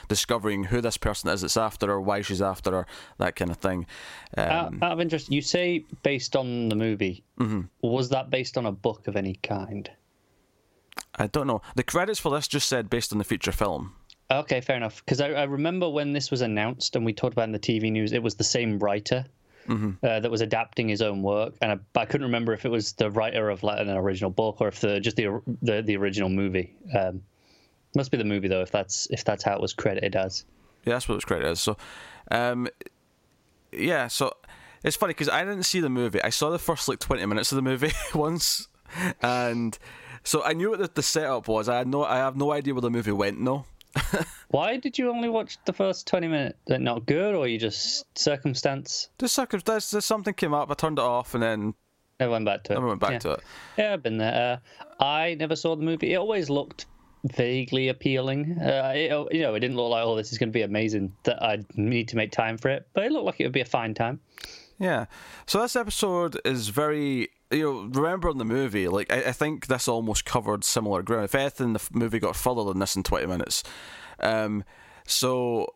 discovering who this person is that's after her, why she's after her, that kind of thing. Um, out of interest you say based on the movie mm-hmm. was that based on a book of any kind i don't know the credits for this just said based on the feature film okay fair enough because I, I remember when this was announced and we talked about in the tv news it was the same writer mm-hmm. uh, that was adapting his own work and I, I couldn't remember if it was the writer of like an original book or if the just the, the the original movie um must be the movie though if that's if that's how it was credited as yeah that's what it was credited. as so um yeah, so it's funny because I didn't see the movie. I saw the first like twenty minutes of the movie once, and so I knew what the, the setup was. I had no, I have no idea where the movie went though. No. Why did you only watch the first twenty minutes? Is it not good, or are you just circumstance? just circumstance, something came up. I turned it off, and then Never went back to it. Never we went back yeah. to it. Yeah, I've been there. Uh, I never saw the movie. It always looked vaguely appealing uh it, you know it didn't look like all oh, this is going to be amazing that i need to make time for it but it looked like it would be a fine time yeah so this episode is very you know remember in the movie like i, I think this almost covered similar ground if anything the movie got further than this in 20 minutes um so